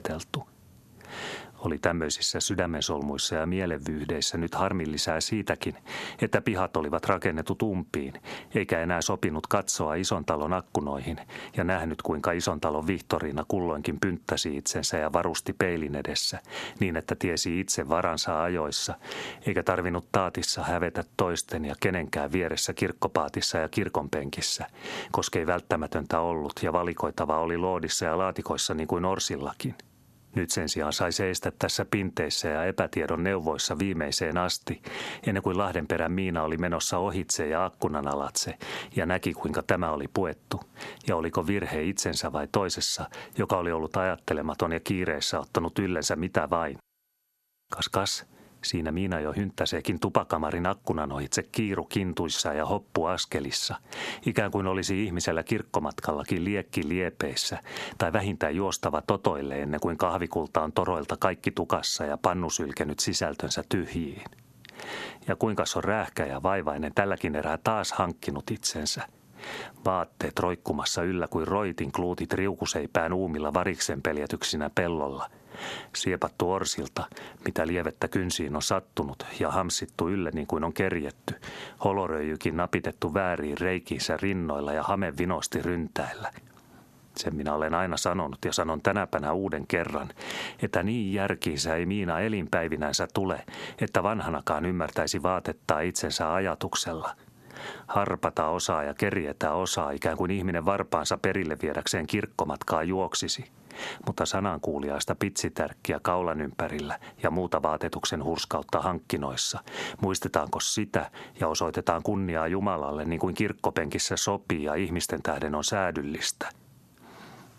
oli tämmöisissä sydämensolmuissa ja mielevyydeissä nyt harmillisää siitäkin, että pihat olivat rakennettu tumpiin, eikä enää sopinut katsoa ison talon akkunoihin ja nähnyt kuinka ison talon vihtoriina kulloinkin pynttäsi itsensä ja varusti peilin edessä, niin että tiesi itse varansa ajoissa, eikä tarvinnut taatissa hävetä toisten ja kenenkään vieressä kirkkopaatissa ja kirkonpenkissä, koska ei välttämätöntä ollut ja valikoitava oli loodissa ja laatikoissa niin kuin orsillakin. Nyt sen sijaan sai seistä tässä pinteissä ja epätiedon neuvoissa viimeiseen asti, ennen kuin lahdenperän miina oli menossa ohitse ja akkunan alatse, ja näki kuinka tämä oli puettu, ja oliko virhe itsensä vai toisessa, joka oli ollut ajattelematon ja kiireessä ottanut yllensä mitä vain. Kas kas? Siinä Miina jo hynttäseekin tupakamarin akkunan ohitse kiiru kintuissa ja hoppu askelissa. Ikään kuin olisi ihmisellä kirkkomatkallakin liekki liepeissä tai vähintään juostava totoille ennen kuin kahvikulta on toroilta kaikki tukassa ja pannu sylkenyt sisältönsä tyhjiin. Ja kuinka on rähkä ja vaivainen tälläkin erää taas hankkinut itsensä. Vaatteet roikkumassa yllä kuin roitin kluutit riukuseipään uumilla variksen peljätyksinä pellolla. Siepattu orsilta, mitä lievettä kynsiin on sattunut ja hamsittu ylle niin kuin on kerjetty, holoröijykin napitettu väärin reikiinsä rinnoilla ja hame vinosti ryntäillä. Sen minä olen aina sanonut ja sanon tänäpänä uuden kerran, että niin järkiinsä ei Miina elinpäivinänsä tule, että vanhanakaan ymmärtäisi vaatettaa itsensä ajatuksella. Harpata osaa ja kerjetä osaa, ikään kuin ihminen varpaansa perille viedäkseen kirkkomatkaa juoksisi. Mutta sanaan kuuliaista pitsitärkkiä kaulan ympärillä ja muuta vaatetuksen hurskautta hankkinoissa. Muistetaanko sitä ja osoitetaan kunniaa Jumalalle niin kuin kirkkopenkissä sopii ja ihmisten tähden on säädyllistä.